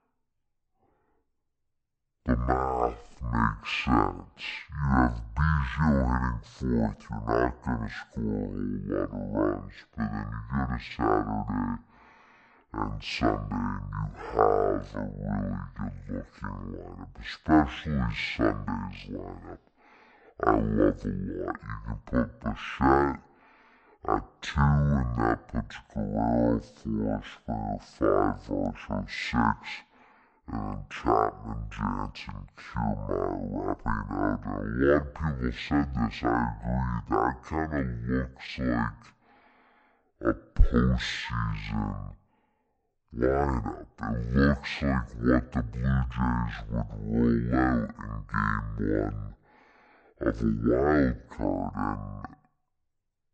the math makes sense. You have Biggio hitting fourth, you're not going to score a whole lot of runs. But then you go to Saturday and Sunday and you have a really good-looking lineup, especially Sunday's lineup. I love a lot. You can put Boschet at two, and that puts Guerrero four, Springer five, Varsho six. And then Chapman, Jansen, Kiermaier wrapping it out, and a lot of people said this. I agree. That kind of looks like a postseason lineup. It looks like what the Blue Jays would roll out in Game One of a wild card, and